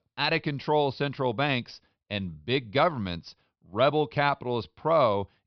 out-of-control central banks and big governments, Rebel Capitalist Pro